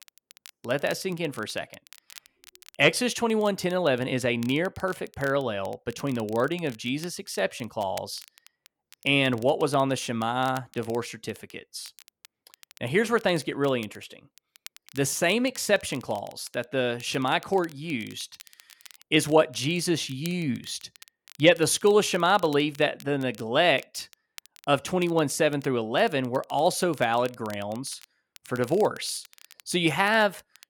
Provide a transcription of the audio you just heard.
let that sink in for a second exodus 21 10 11 is a near perfect parallel between the wording of jesus' exception clause and what was on the shema divorce certificates Now, here's where things get really interesting. The same exception clause that the Shammai court used is what Jesus used. Yet the school of Shammai believed that the neglect of 21 7 through 11 were also valid grounds for divorce. So you have